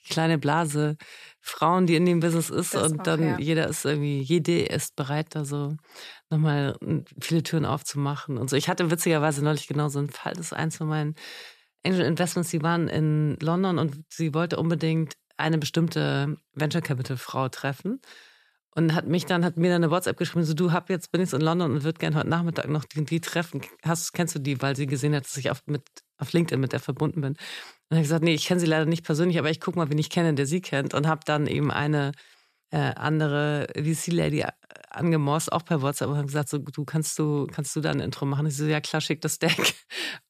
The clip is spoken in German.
kleine Blase, Frauen, die in dem Business ist das und auch, dann ja. jeder ist irgendwie jede ist bereit da so noch mal viele Türen aufzumachen und so. Ich hatte witzigerweise neulich genau so einen Fall. Das ist eins von meinen Angel Investments, die waren in London und sie wollte unbedingt eine bestimmte Venture Capital Frau treffen und hat mich dann hat mir dann eine WhatsApp geschrieben so du hab jetzt bin ich in London und würde gerne heute Nachmittag noch die, die treffen hast kennst du die weil sie gesehen hat dass ich auf mit auf LinkedIn mit der verbunden bin und hat gesagt nee ich kenne sie leider nicht persönlich aber ich guck mal wenn ich kenne der sie kennt und habe dann eben eine äh, andere wie lady angemorst, auch per WhatsApp und hab gesagt so du kannst du kannst du da ein Intro machen und Ich so, ja klar, schick das Deck